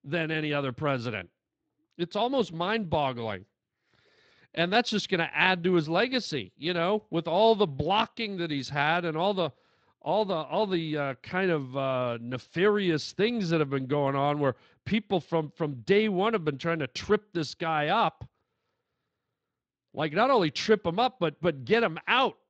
than any other president it's almost mind-boggling and that's just going to add to his legacy you know with all the blocking that he's had and all the all the all the uh, kind of uh, nefarious things that have been going on where people from from day one have been trying to trip this guy up like not only trip them up, but but get them out,